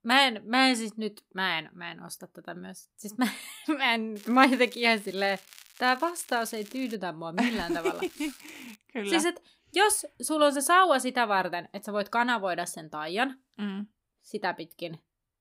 mä en, mä en siis nyt, mä en, mä en osta tätä myös. Siis mä, mä en, mä, en, mä teki ihan sillee, tää vastaus ei tyydytä mua millään tavalla. Kyllä. Siis et, jos sulla on se saua sitä varten, että sä voit kanavoida sen taian, mm. sitä pitkin,